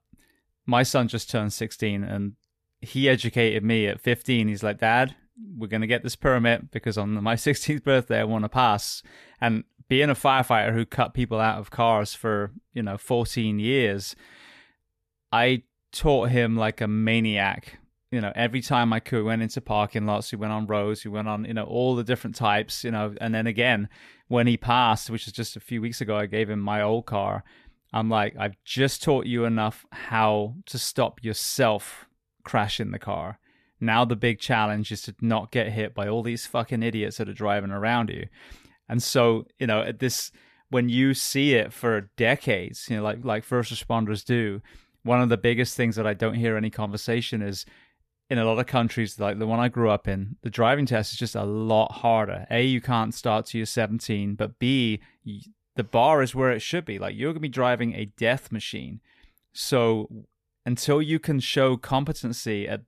my son just turned 16 and he educated me at 15. He's like, Dad, we're going to get this permit because on my 16th birthday, I want to pass. And being a firefighter who cut people out of cars for, you know, 14 years, I taught him like a maniac you know, every time my crew went into parking lots, he went on roads, he went on, you know, all the different types, you know, and then again, when he passed, which is just a few weeks ago, i gave him my old car. i'm like, i've just taught you enough how to stop yourself crashing the car. now the big challenge is to not get hit by all these fucking idiots that are driving around you. and so, you know, at this, when you see it for decades, you know, like, like first responders do, one of the biggest things that i don't hear any conversation is, in a lot of countries like the one i grew up in the driving test is just a lot harder a you can't start till you're 17 but b you, the bar is where it should be like you're gonna be driving a death machine so until you can show competency at